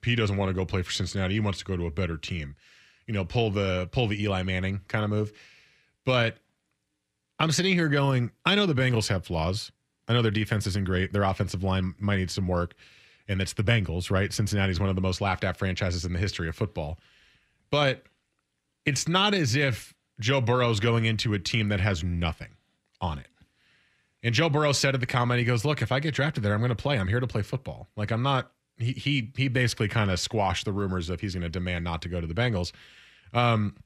he doesn't want to go play for cincinnati he wants to go to a better team you know pull the pull the eli manning kind of move but i'm sitting here going i know the bengals have flaws i know their defense isn't great their offensive line might need some work and it's the bengals right cincinnati is one of the most laughed at franchises in the history of football but it's not as if joe burrows going into a team that has nothing on it and joe burrow said at the comment he goes look if i get drafted there i'm going to play i'm here to play football like i'm not he he, he basically kind of squashed the rumors of he's going to demand not to go to the bengals um,